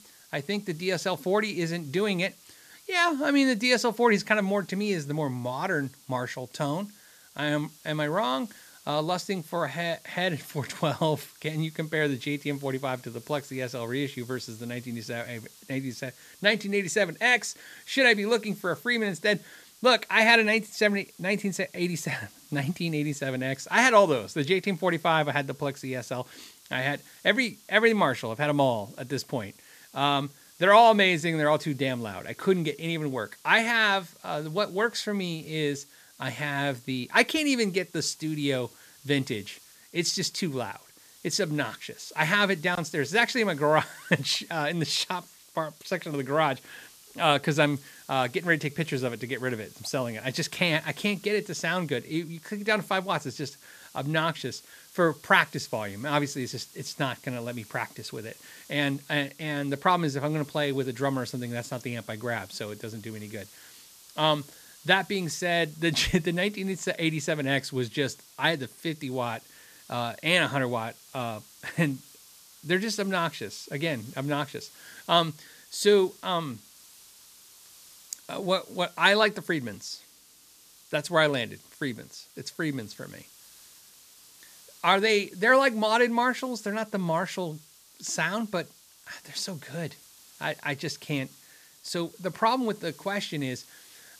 I think the DSL 40 isn't doing it. Yeah, I mean the DSL 40 is kind of more to me is the more modern Marshall tone. I am am I wrong? Uh, lusting for a he- head for twelve. Can you compare the JTM 45 to the Plexi SL reissue versus the nineteen eighty seven X? Should I be looking for a Freeman instead? Look, I had a 1970, 1987, 1987, 1987X. nineteen eighty seven X. I had all those. The JTM forty five. I had the Plexi SL. I had every every Marshall. I've had them all at this point. Um they're all amazing they're all too damn loud. I couldn't get any of them work. I have uh, what works for me is I have the I can't even get the studio vintage. It's just too loud. It's obnoxious. I have it downstairs. It's actually in my garage uh, in the shop section of the garage. Because uh, I'm uh, getting ready to take pictures of it to get rid of it, I'm selling it. I just can't. I can't get it to sound good. It, you click it down to five watts. It's just obnoxious for practice volume. Obviously, it's just it's not gonna let me practice with it. And and, and the problem is if I'm gonna play with a drummer or something, that's not the amp I grab. So it doesn't do any good. Um, that being said, the the 1987 X was just. I had the 50 watt uh, and 100 watt, uh, and they're just obnoxious. Again, obnoxious. Um, so. Um, uh, what what I like the Freedmans, that's where I landed. Friedman's. it's Freedmans for me. Are they they're like modded Marshalls? They're not the Marshall sound, but uh, they're so good. I I just can't. So the problem with the question is,